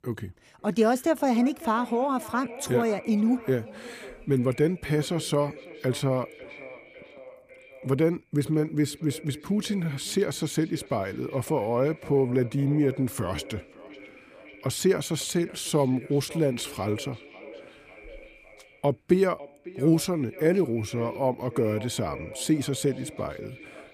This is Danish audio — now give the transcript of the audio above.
Okay. Og det er også derfor, at han ikke farer hårdere frem, tror ja. jeg, endnu. Ja. Men hvordan passer så, altså, hvordan, hvis, man, hvis, hvis, hvis Putin ser sig selv i spejlet og får øje på Vladimir den Første, og ser sig selv som Ruslands frelser, og beder russerne, alle russere, om at gøre det samme, se sig selv i spejlet,